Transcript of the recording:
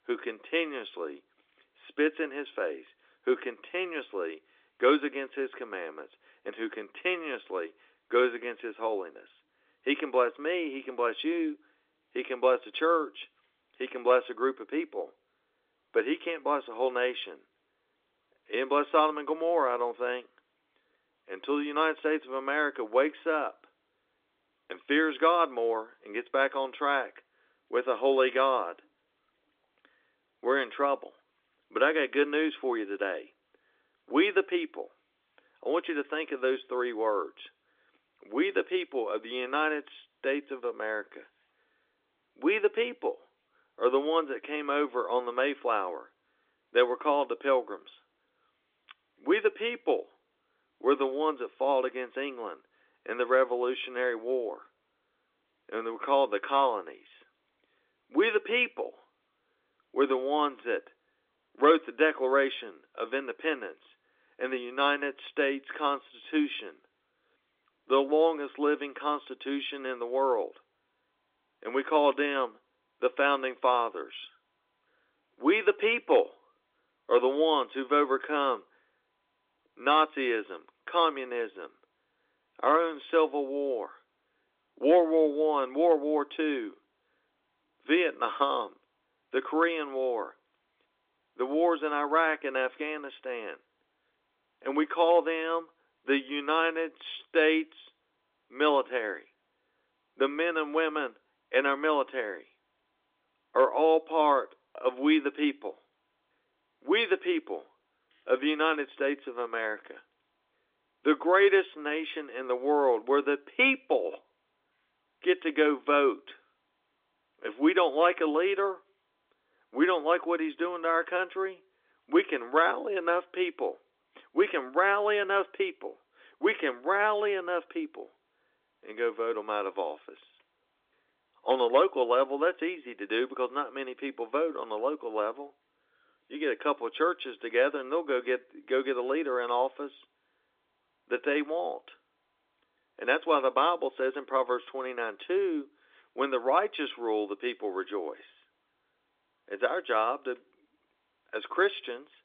who continuously spits in His face, who continuously goes against His commandments, and who continuously goes against His holiness. He can bless me. He can bless you he can bless a church, he can bless a group of people, but he can't bless a whole nation. he can bless solomon and gomorrah, i don't think, until the united states of america wakes up and fears god more and gets back on track with a holy god. we're in trouble, but i got good news for you today. we the people. i want you to think of those three words. we the people of the united states of america. We the people are the ones that came over on the mayflower that were called the pilgrims we the people were the ones that fought against england in the revolutionary war and they were called the colonies we the people were the ones that wrote the declaration of independence and in the united states constitution the longest living constitution in the world and we call them the founding fathers. We, the people, are the ones who've overcome Nazism, communism, our own civil war, World War I, World War II, Vietnam, the Korean War, the wars in Iraq and Afghanistan. And we call them the United States military, the men and women. And our military are all part of we the people. We the people of the United States of America, the greatest nation in the world where the people get to go vote. If we don't like a leader, we don't like what he's doing to our country, we can rally enough people. We can rally enough people. We can rally enough people and go vote him out of office. On the local level, that's easy to do because not many people vote on the local level. You get a couple of churches together and they'll go get go get a leader in office that they want. And that's why the Bible says in Proverbs twenty nine two, when the righteous rule the people rejoice. It's our job to as Christians,